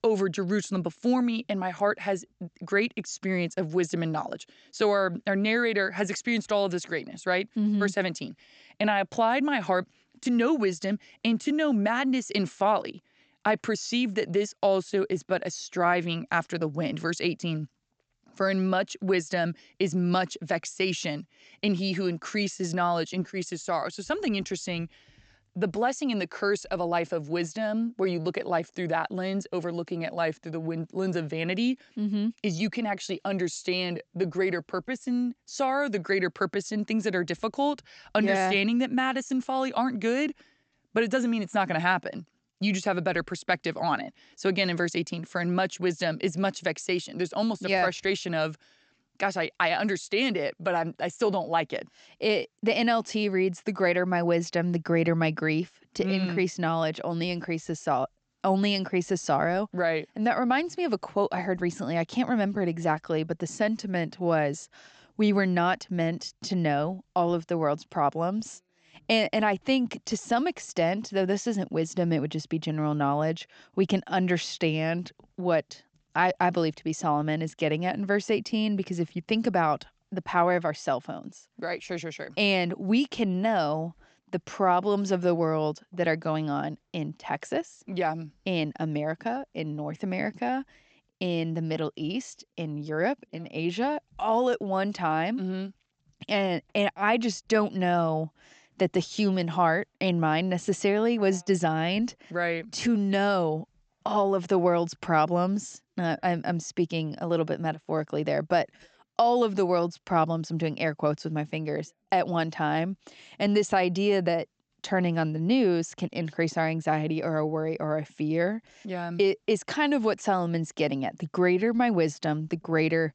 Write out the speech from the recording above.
over Jerusalem before me, and my heart has great experience of wisdom and knowledge. So our, our narrator has experienced all of this greatness, right? Mm-hmm. Verse 17. And I applied my heart to know wisdom and to know madness and folly. I perceived that this also is but a striving after the wind. Verse 18 for in much wisdom is much vexation and he who increases knowledge increases sorrow. So something interesting the blessing and the curse of a life of wisdom where you look at life through that lens overlooking at life through the lens of vanity mm-hmm. is you can actually understand the greater purpose in sorrow, the greater purpose in things that are difficult, understanding yeah. that madness and folly aren't good but it doesn't mean it's not going to happen. You just have a better perspective on it. So, again, in verse 18, for in much wisdom is much vexation. There's almost a yeah. frustration of, gosh, I, I understand it, but I'm, I still don't like it. it. The NLT reads, The greater my wisdom, the greater my grief. To mm. increase knowledge only increases, sol- only increases sorrow. Right. And that reminds me of a quote I heard recently. I can't remember it exactly, but the sentiment was, We were not meant to know all of the world's problems and And I think, to some extent, though this isn't wisdom, it would just be general knowledge. We can understand what I, I believe to be Solomon is getting at in verse eighteen, because if you think about the power of our cell phones, right. Sure, sure, sure. And we can know the problems of the world that are going on in Texas, yeah, in America, in North America, in the Middle East, in Europe, in Asia, all at one time. Mm-hmm. and And I just don't know that the human heart and mind necessarily was designed right. to know all of the world's problems uh, I'm, I'm speaking a little bit metaphorically there but all of the world's problems i'm doing air quotes with my fingers at one time and this idea that turning on the news can increase our anxiety or our worry or our fear yeah it, is kind of what solomon's getting at the greater my wisdom the greater